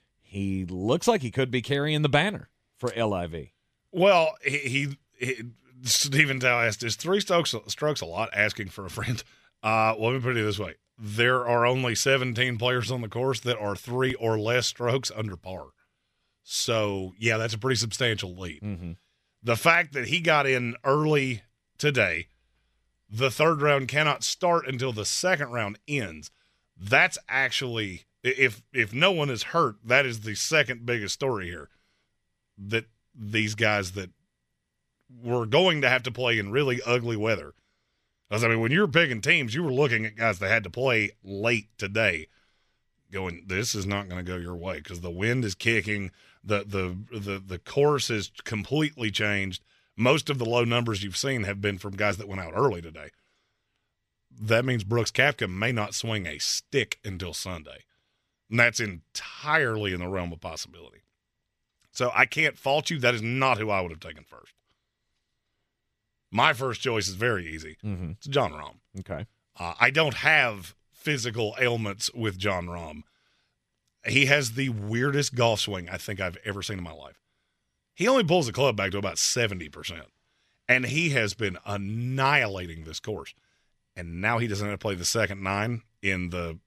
he looks like he could be carrying the banner for LIV. Well, he, he, he Stephen Dow asked, "Is three strokes strokes a lot?" Asking for a friend. Uh, well, let me put it this way: there are only seventeen players on the course that are three or less strokes under par. So, yeah, that's a pretty substantial lead. Mm-hmm. The fact that he got in early today, the third round cannot start until the second round ends. That's actually, if if no one is hurt, that is the second biggest story here. That these guys that were going to have to play in really ugly weather. I, was, I mean when you were picking teams you were looking at guys that had to play late today. Going this is not going to go your way cuz the wind is kicking the the the the course is completely changed. Most of the low numbers you've seen have been from guys that went out early today. That means Brooks Kafka may not swing a stick until Sunday. And that's entirely in the realm of possibility. So I can't fault you. That is not who I would have taken first. My first choice is very easy. Mm-hmm. It's John Rom. Okay, uh, I don't have physical ailments with John Rom. He has the weirdest golf swing I think I've ever seen in my life. He only pulls the club back to about seventy percent, and he has been annihilating this course. And now he doesn't have to play the second nine in the